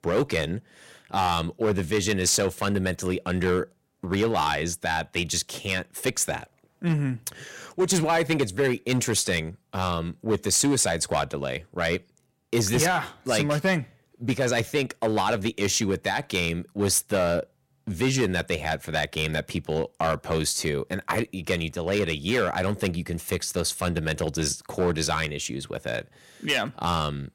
broken, um, or the vision is so fundamentally under realized that they just can't fix that. Mm-hmm. Which is why I think it's very interesting um, with the Suicide Squad delay. Right? Is this? Yeah. One like, more thing because i think a lot of the issue with that game was the vision that they had for that game that people are opposed to and i again you delay it a year i don't think you can fix those fundamental dis- core design issues with it yeah um